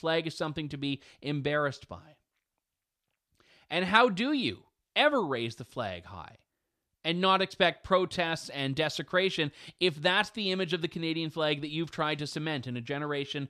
is something to be embarrassed by. And how do you? ever raise the flag high and not expect protests and desecration if that's the image of the canadian flag that you've tried to cement in a generation